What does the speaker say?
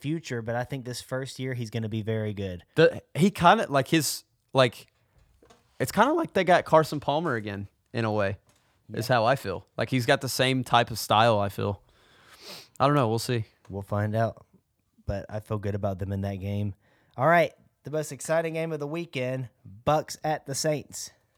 but I think this first year he's going to be very good. The, he kind of like his like, it's kind of like they got Carson Palmer again in a way. Yeah. Is how I feel. Like he's got the same type of style. I feel. I don't know, we'll see. We'll find out. But I feel good about them in that game. All right, the most exciting game of the weekend, Bucks at the Saints.